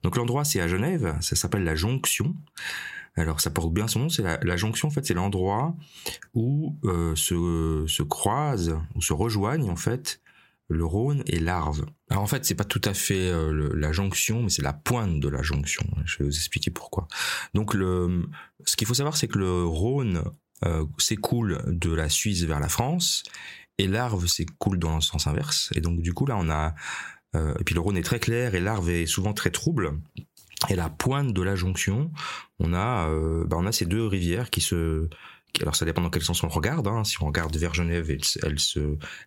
donc l'endroit c'est à Genève ça s'appelle la jonction alors ça porte bien son nom c'est la, la jonction en fait c'est l'endroit où euh, se, se croisent ou se rejoignent en fait le Rhône et l'Arve. Alors en fait, c'est pas tout à fait euh, le, la jonction, mais c'est la pointe de la jonction. Je vais vous expliquer pourquoi. Donc le, ce qu'il faut savoir, c'est que le Rhône euh, s'écoule de la Suisse vers la France et l'Arve s'écoule dans le sens inverse. Et donc du coup là, on a, euh, et puis le Rhône est très clair et l'Arve est souvent très trouble. Et la pointe de la jonction, on a, euh, bah on a ces deux rivières qui se alors, ça dépend dans quel sens on regarde. Hein. Si on regarde vers Genève, elle, se,